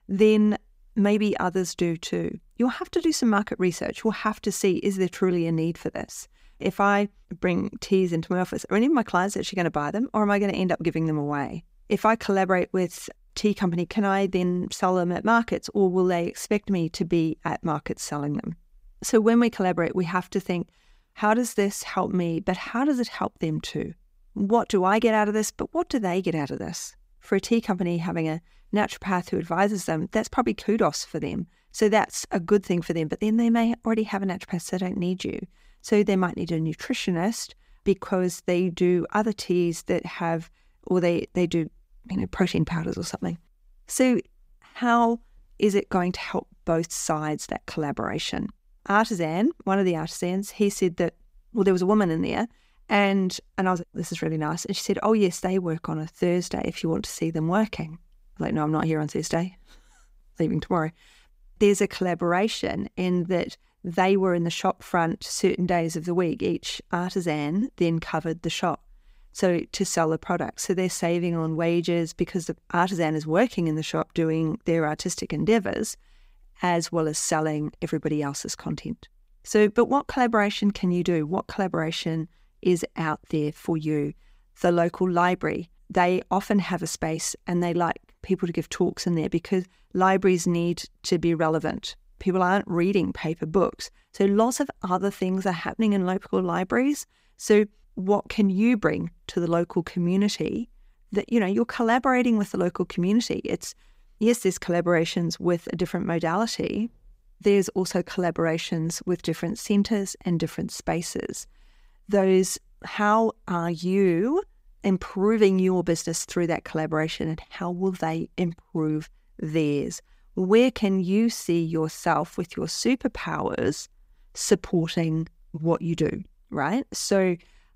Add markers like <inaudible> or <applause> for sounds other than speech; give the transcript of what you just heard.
then maybe others do too. You'll have to do some market research. We'll have to see, is there truly a need for this? If I bring teas into my office, are any of my clients actually going to buy them? or am I going to end up giving them away? If I collaborate with tea company, can I then sell them at markets, or will they expect me to be at markets selling them? So when we collaborate, we have to think, how does this help me, but how does it help them too? What do I get out of this? But what do they get out of this? For a tea company having a naturopath who advises them, that's probably kudos for them. So that's a good thing for them. But then they may already have a naturopath, so they don't need you. So they might need a nutritionist because they do other teas that have, or they, they do, you know, protein powders or something. So how is it going to help both sides that collaboration? Artisan, one of the artisans, he said that, well, there was a woman in there. And and I was like, this is really nice. And she said, Oh yes, they work on a Thursday if you want to see them working. I'm like, no, I'm not here on Thursday, <laughs> leaving tomorrow. There's a collaboration in that they were in the shop front certain days of the week. Each artisan then covered the shop so to sell the product. So they're saving on wages because the artisan is working in the shop doing their artistic endeavors as well as selling everybody else's content. So but what collaboration can you do? What collaboration is out there for you the local library they often have a space and they like people to give talks in there because libraries need to be relevant people aren't reading paper books so lots of other things are happening in local libraries so what can you bring to the local community that you know you're collaborating with the local community it's yes there's collaborations with a different modality there's also collaborations with different centers and different spaces those, how are you improving your business through that collaboration and how will they improve theirs? Where can you see yourself with your superpowers supporting what you do, right? So,